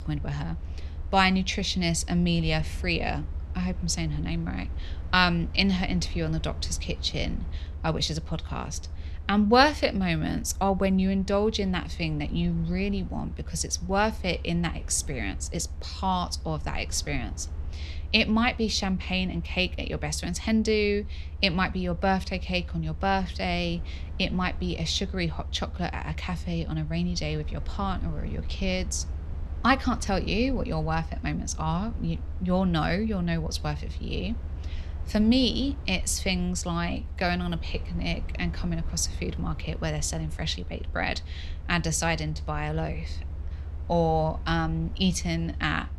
coined by her. By nutritionist Amelia Freer, I hope I'm saying her name right, um, in her interview on the Doctor's Kitchen, uh, which is a podcast. And worth it moments are when you indulge in that thing that you really want because it's worth it in that experience. It's part of that experience. It might be champagne and cake at your best friend's Hendo. It might be your birthday cake on your birthday. It might be a sugary hot chocolate at a cafe on a rainy day with your partner or your kids. I can't tell you what your worth it moments are. You, you'll know, you'll know what's worth it for you. For me, it's things like going on a picnic and coming across a food market where they're selling freshly baked bread and deciding to buy a loaf, or um, eating at